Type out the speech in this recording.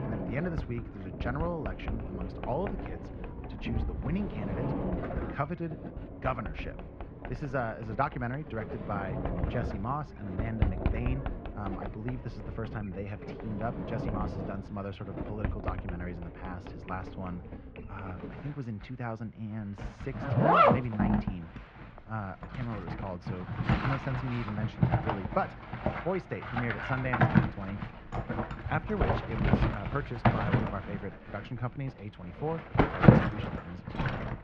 And then at the end of this week, there's a general election amongst all of the kids to choose the winning candidate for the coveted governorship. This is a, is a documentary directed by. Jesse Moss and Amanda McBain. Um, I believe this is the first time they have teamed up, but Jesse Moss has done some other sort of political documentaries in the past. His last one, uh, I think, was in 2016 or maybe 19. Uh, I can't remember what it was called. So, no sense in me even mentioning that, really. But Boy State premiered at Sundance 2020, after which it was uh, purchased by one of our favorite production companies, A24, or distribution companies, excuse me,